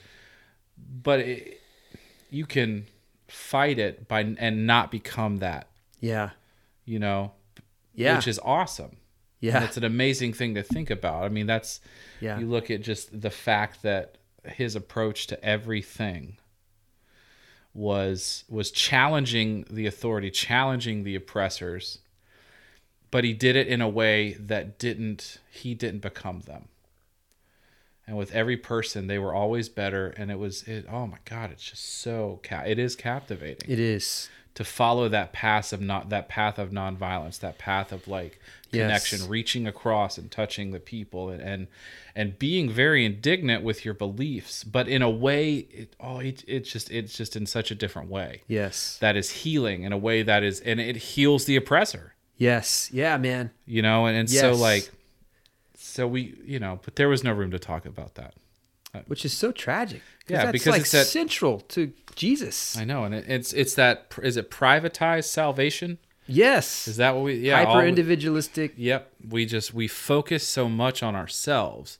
but it, you can fight it by and not become that yeah you know yeah. which is awesome yeah and it's an amazing thing to think about i mean that's yeah you look at just the fact that his approach to everything was was challenging the authority challenging the oppressors but he did it in a way that didn't he didn't become them and with every person they were always better and it was it oh my god it's just so cat it is captivating it is to follow that path of not that path of nonviolence that path of like connection yes. reaching across and touching the people and, and and being very indignant with your beliefs but in a way it, oh it's it just it's just in such a different way yes that is healing in a way that is and it heals the oppressor yes yeah man you know and, and yes. so like so we you know but there was no room to talk about that which is so tragic yeah, that's because like it's that, central to Jesus. I know, and it, it's it's that is it privatized salvation? Yes. Is that what we yeah, hyper individualistic. We, yep. We just we focus so much on ourselves